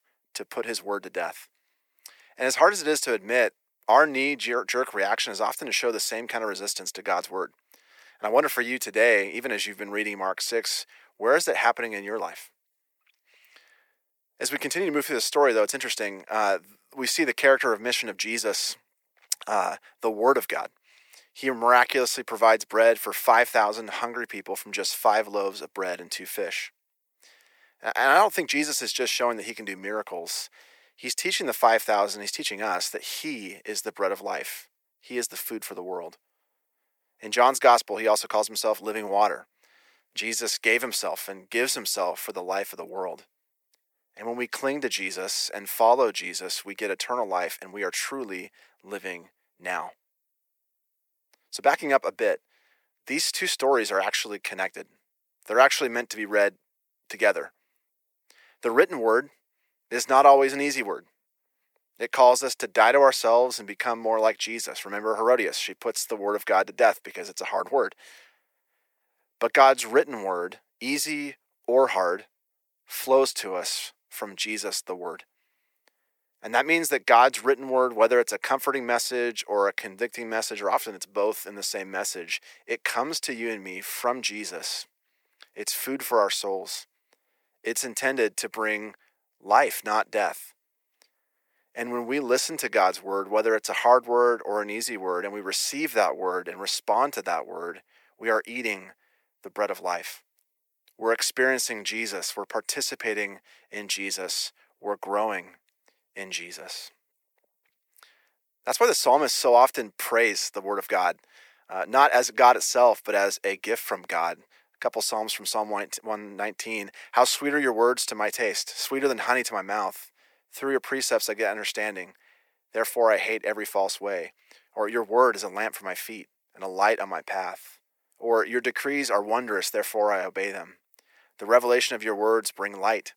to put his word to death. And as hard as it is to admit, our knee jerk reaction is often to show the same kind of resistance to God's word. And I wonder for you today, even as you've been reading Mark 6, where is it happening in your life? As we continue to move through the story, though, it's interesting. Uh, we see the character of mission of Jesus, uh, the word of God. He miraculously provides bread for 5,000 hungry people from just five loaves of bread and two fish. And I don't think Jesus is just showing that he can do miracles. He's teaching the 5,000. He's teaching us that he is the bread of life. He is the food for the world. In John's gospel, he also calls himself living water. Jesus gave himself and gives himself for the life of the world. And when we cling to Jesus and follow Jesus, we get eternal life and we are truly living now. So, backing up a bit, these two stories are actually connected. They're actually meant to be read together. The written word. Is not always an easy word. It calls us to die to ourselves and become more like Jesus. Remember Herodias, she puts the word of God to death because it's a hard word. But God's written word, easy or hard, flows to us from Jesus the Word. And that means that God's written word, whether it's a comforting message or a convicting message, or often it's both in the same message, it comes to you and me from Jesus. It's food for our souls. It's intended to bring life not death and when we listen to god's word whether it's a hard word or an easy word and we receive that word and respond to that word we are eating the bread of life we're experiencing jesus we're participating in jesus we're growing in jesus that's why the psalmist so often praise the word of god uh, not as god itself but as a gift from god a couple of Psalms from Psalm one nineteen. How sweet are your words to my taste, sweeter than honey to my mouth. Through your precepts I get understanding, therefore I hate every false way. Or your word is a lamp for my feet, and a light on my path. Or your decrees are wondrous, therefore I obey them. The revelation of your words bring light